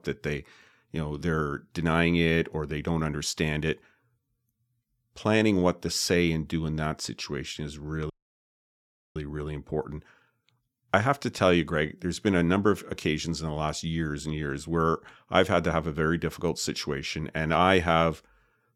that they you know they're denying it or they don't understand it planning what to say and do in that situation is really really important I have to tell you Greg there's been a number of occasions in the last years and years where I've had to have a very difficult situation and I have